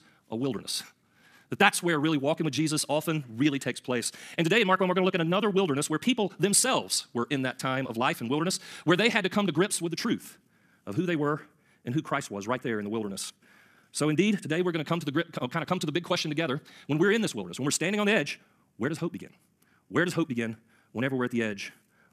a wilderness. That that's where really walking with Jesus often really takes place. And today in Mark 1, we're going to look at another wilderness where people themselves were in that time of life and wilderness, where they had to come to grips with the truth of who they were and who Christ was right there in the wilderness. So indeed, today we're going to come to the grip, kind of come to the big question together when we're in this wilderness, when we're standing on the edge. Where does hope begin? Where does hope begin whenever we're at the edge